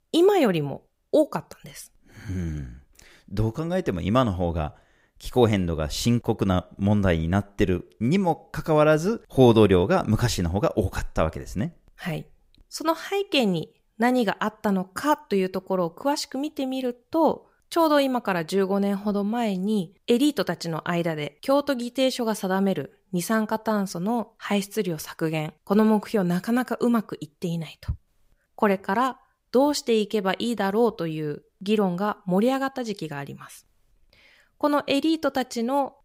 今よりも多かったんですうんどう考えても今の方が気候変動が深刻な問題になっているにもかかわらず報道量が昔の方が多かったわけですね、はい、その背景に何があったのかというところを詳しく見てみるとちょうど今から15年ほど前にエリートたちの間で京都議定書が定める二酸化炭素の排出量削減この目標なかなかうまくいっていないとこれからどうしていけばいいだろうという議論が盛り上がった時期がありますこのエリートたちの